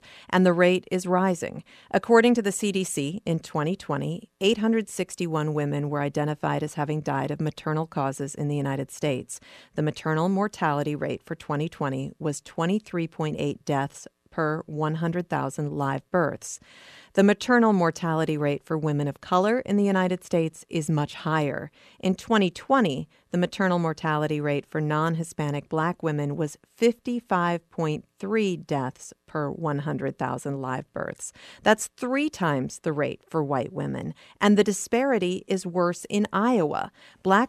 and the rate is rising. According to the CDC, in 2020, 861 women were identified as having died of maternal causes in the United States. The maternal mortality rate for 2020 was 23.8 deaths per 100,000 live births. The maternal mortality rate for women of color in the United States is much higher. In 2020, the maternal mortality rate for non-Hispanic Black women was 55.3 deaths per 100,000 live births. That's 3 times the rate for white women, and the disparity is worse in Iowa.